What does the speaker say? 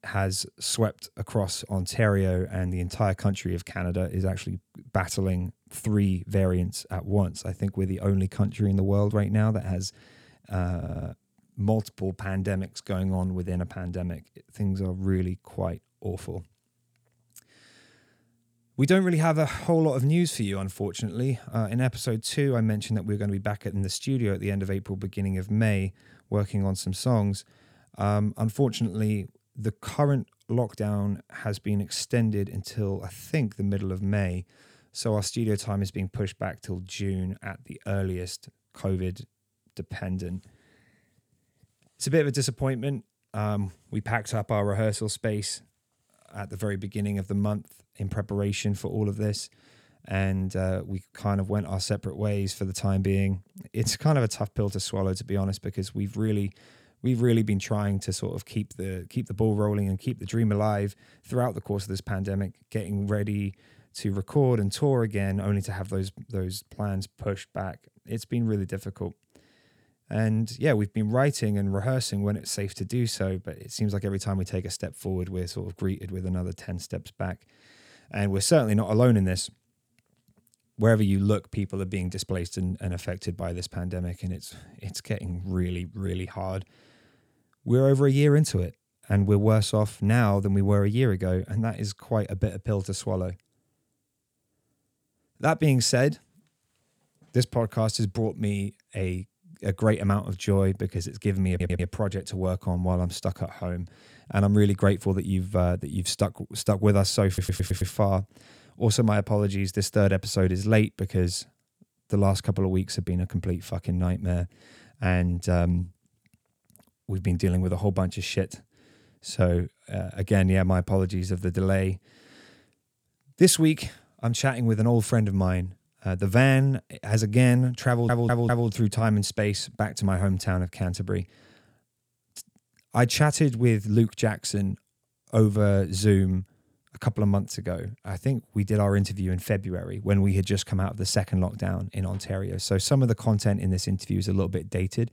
has swept across Ontario, and the entire country of Canada is actually battling three variants at once. I think we're the only country in the world right now that has uh, multiple pandemics going on within a pandemic. It, things are really quite awful. We don't really have a whole lot of news for you, unfortunately. Uh, in episode two, I mentioned that we we're going to be back in the studio at the end of April, beginning of May, working on some songs. Um, unfortunately, the current lockdown has been extended until I think the middle of May. So our studio time is being pushed back till June at the earliest, COVID dependent. It's a bit of a disappointment. Um, we packed up our rehearsal space at the very beginning of the month in preparation for all of this. And uh, we kind of went our separate ways for the time being. It's kind of a tough pill to swallow, to be honest, because we've really. We've really been trying to sort of keep the keep the ball rolling and keep the dream alive throughout the course of this pandemic, getting ready to record and tour again only to have those those plans pushed back. It's been really difficult. And yeah, we've been writing and rehearsing when it's safe to do so, but it seems like every time we take a step forward we're sort of greeted with another 10 steps back. and we're certainly not alone in this. Wherever you look, people are being displaced and, and affected by this pandemic and it's it's getting really, really hard we're over a year into it and we're worse off now than we were a year ago and that is quite a bit of pill to swallow that being said this podcast has brought me a, a great amount of joy because it's given me a project to work on while i'm stuck at home and i'm really grateful that you've uh, that you've stuck stuck with us so far also my apologies this third episode is late because the last couple of weeks have been a complete fucking nightmare and um we've been dealing with a whole bunch of shit so uh, again yeah my apologies of the delay this week i'm chatting with an old friend of mine uh, the van has again travelled through time and space back to my hometown of canterbury i chatted with luke jackson over zoom a couple of months ago, I think we did our interview in February when we had just come out of the second lockdown in Ontario. So some of the content in this interview is a little bit dated.